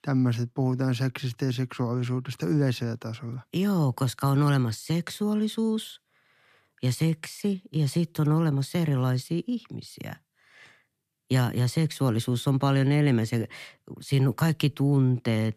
Tämmöiset puhutaan seksistä ja seksuaalisuudesta yleisellä tasolla. Joo, koska on olemassa seksuaalisuus ja seksi ja sitten on olemassa erilaisia ihmisiä. Ja, ja seksuaalisuus on paljon enemmän, siinä on kaikki